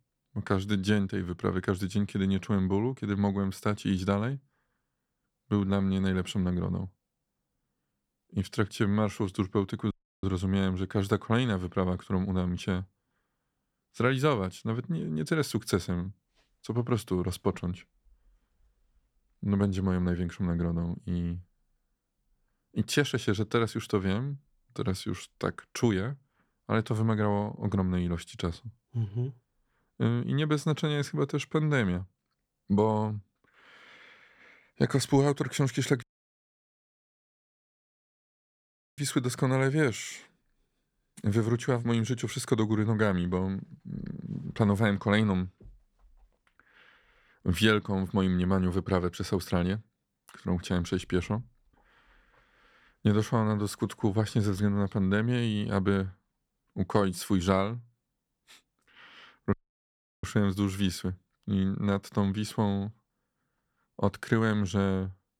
bo każdy dzień tej wyprawy, każdy dzień, kiedy nie czułem bólu, kiedy mogłem wstać i iść dalej, był dla mnie najlepszą nagrodą. I w trakcie marszu wzdłuż Bałtyku zrozumiałem, że każda kolejna wyprawa, którą uda mi się zrealizować, nawet nie tyle z sukcesem, co po prostu rozpocząć, no będzie moją największą nagrodą. I, I cieszę się, że teraz już to wiem, teraz już tak czuję, ale to wymagało ogromnej ilości czasu. Mhm. I nie bez znaczenia jest chyba też pandemia, bo jako współautor książki Szlak Wisły doskonale wiesz, Wywróciła w moim życiu wszystko do góry nogami, bo planowałem kolejną wielką, w moim mniemaniu, wyprawę przez Australię, którą chciałem przejść pieszo. Nie doszła ona do skutku właśnie ze względu na pandemię i, aby ukoić swój żal, ruszyłem wzdłuż Wisły. I nad tą Wisłą odkryłem, że